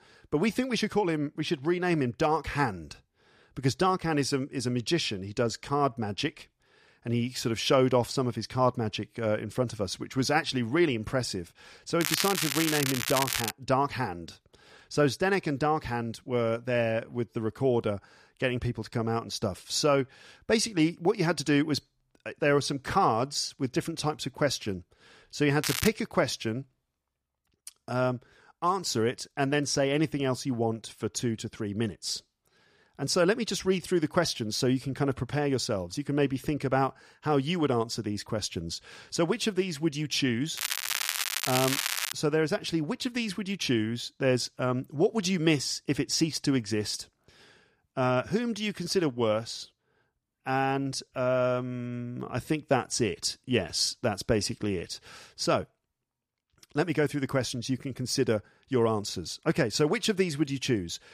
but we think we should call him. We should rename him Dark Hand because Darkhan is, is a magician. He does card magic. And he sort of showed off some of his card magic uh, in front of us, which was actually really impressive. So we've decided to rename him Dark, ha- Dark Hand. So Zdenek and Dark Hand were there with the recorder, getting people to come out and stuff. So basically, what you had to do was there were some cards with different types of question. So you had to pick a question, um, answer it, and then say anything else you want for two to three minutes. And so let me just read through the questions so you can kind of prepare yourselves. You can maybe think about how you would answer these questions. So, which of these would you choose? Um, so, there is actually, which of these would you choose? There's, um, what would you miss if it ceased to exist? Uh, whom do you consider worse? And um, I think that's it. Yes, that's basically it. So, let me go through the questions. So you can consider your answers. Okay, so which of these would you choose?